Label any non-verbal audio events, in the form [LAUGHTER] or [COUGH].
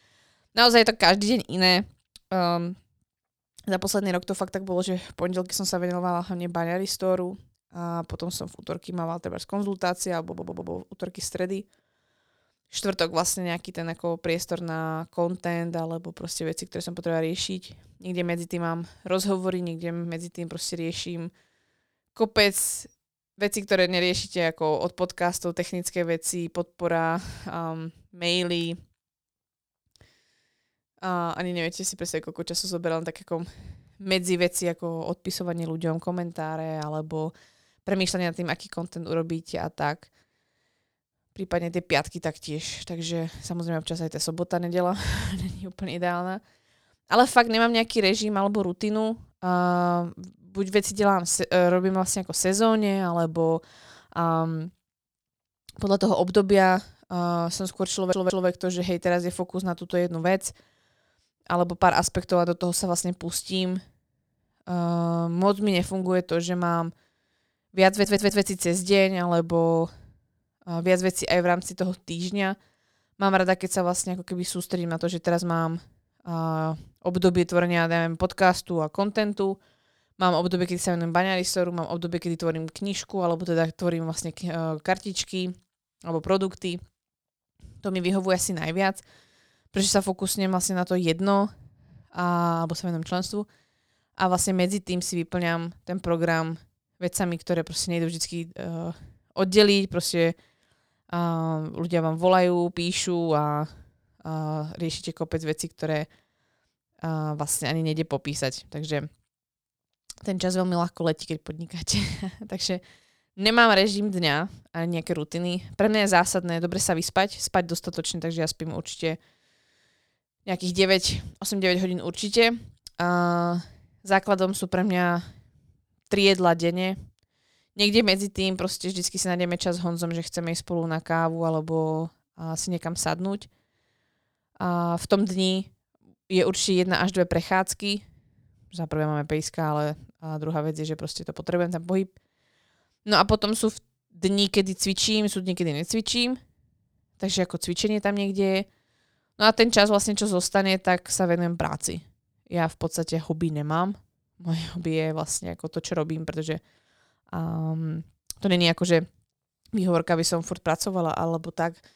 Naozaj je to každý deň iné. Um, za posledný rok to fakt tak bolo, že v pondelky som sa venovala hlavne baňaristoru, a potom som v útorky mával treba konzultácie alebo v útorky, stredy. štvrtok vlastne nejaký ten ako priestor na content alebo proste veci, ktoré som potreba riešiť. Niekde medzi tým mám rozhovory, niekde medzi tým proste riešim kopec veci, ktoré neriešite ako od podcastov, technické veci, podpora, um, maily. A ani neviete si presne, ako času zoberám takým medzi veci ako odpisovanie ľuďom komentáre alebo... Premýšľanie nad tým, aký kontent urobíte a tak. Prípadne tie piatky taktiež. Takže samozrejme občas aj tá sobota, nedela [LÍŽ] není úplne ideálna. Ale fakt nemám nejaký režim alebo rutinu. Uh, buď veci delám, s- uh, robím vlastne ako sezóne, alebo um, podľa toho obdobia uh, som skôr človek to, že hej, teraz je fokus na túto jednu vec alebo pár aspektov a do toho sa vlastne pustím. Uh, moc mi nefunguje to, že mám viac vecí cez deň alebo uh, viac vecí aj v rámci toho týždňa. Mám rada, keď sa vlastne ako keby sústredím na to, že teraz mám uh, obdobie tvorenia dajom, podcastu a kontentu, mám obdobie, keď sa venujem banaristoru, mám obdobie, kedy tvorím knižku alebo teda tvorím vlastne k- uh, kartičky alebo produkty. To mi vyhovuje asi najviac, pretože sa fokusnem vlastne na to jedno a, alebo sa venujem členstvu a vlastne medzi tým si vyplňam ten program vecami, ktoré proste nejdú vždy uh, oddeliť. Proste, uh, ľudia vám volajú, píšu a uh, riešite kopec veci, ktoré uh, vlastne ani nejde popísať. Takže ten čas veľmi ľahko letí, keď podnikáte. [LAUGHS] takže nemám režim dňa, ani nejaké rutiny. Pre mňa je zásadné dobre sa vyspať, spať dostatočne, takže ja spím určite nejakých 9-8-9 hodín určite. Uh, základom sú pre mňa triedla denne. Niekde medzi tým, proste vždy si nájdeme čas s Honzom, že chceme ísť spolu na kávu alebo si niekam sadnúť. A v tom dni je určite jedna až dve prechádzky. Za prvé máme pejska, ale a druhá vec je, že proste to potrebujem, tam pohyb. No a potom sú v dni, kedy cvičím, sú dni, kedy necvičím. Takže ako cvičenie tam niekde je. No a ten čas vlastne, čo zostane, tak sa venujem práci. Ja v podstate hobby nemám moje hobby je vlastne ako to, čo robím, pretože um, to není ako, že výhovorka by som furt pracovala alebo tak,